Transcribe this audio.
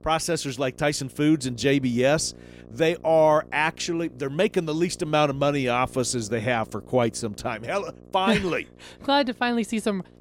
processors like Tyson Foods and JBS. They are actually they're making the least amount of money off us as they have for quite some time. Hell, finally, glad to finally see some